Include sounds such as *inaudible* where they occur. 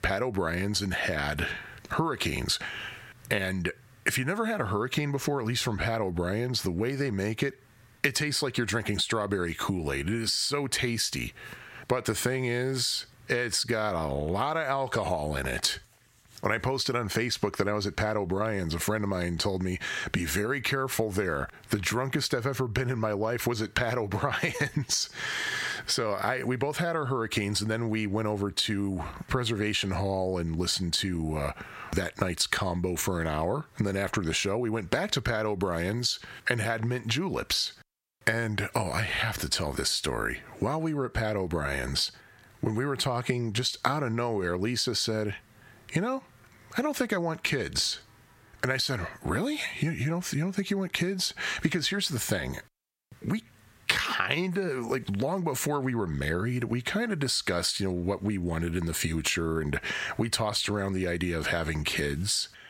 Pat O'Brien's and had hurricanes. And if you've never had a hurricane before, at least from Pat O'Brien's, the way they make it, it tastes like you're drinking strawberry Kool Aid. It is so tasty. But the thing is, it's got a lot of alcohol in it when i posted on facebook that i was at pat o'brien's a friend of mine told me be very careful there the drunkest i've ever been in my life was at pat o'brien's *laughs* so i we both had our hurricanes and then we went over to preservation hall and listened to uh, that nights combo for an hour and then after the show we went back to pat o'brien's and had mint juleps and oh i have to tell this story while we were at pat o'brien's when we were talking just out of nowhere lisa said you know i don't think i want kids and i said really you, you, don't, you don't think you want kids because here's the thing we kind of like long before we were married we kind of discussed you know what we wanted in the future and we tossed around the idea of having kids